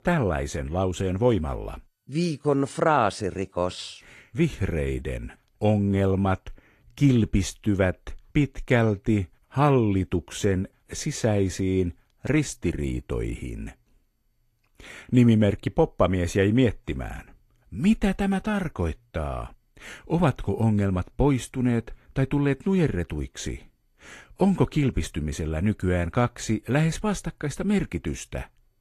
tällaisen lauseen voimalla. Viikon fraasirikos. Vihreiden ongelmat kilpistyvät pitkälti hallituksen sisäisiin ristiriitoihin. Nimimerkki poppamies jäi miettimään, mitä tämä tarkoittaa? Ovatko ongelmat poistuneet tai tulleet nujerretuiksi? Onko kilpistymisellä nykyään kaksi lähes vastakkaista merkitystä?